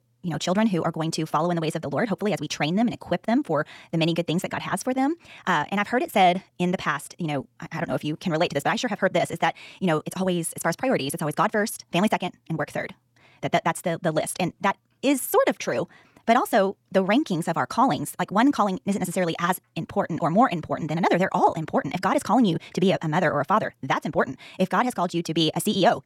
You know, children who are going to follow in the ways of the Lord. Hopefully, as we train them and equip them for the many good things that God has for them. Uh, and I've heard it said in the past. You know, I, I don't know if you can relate to this, but I sure have heard this: is that you know, it's always as far as priorities, it's always God first, family second, and work third. That that that's the the list, and that is sort of true, but also. The rankings of our callings, like one calling isn't necessarily as important or more important than another. They're all important. If God is calling you to be a mother or a father, that's important. If God has called you to be a CEO,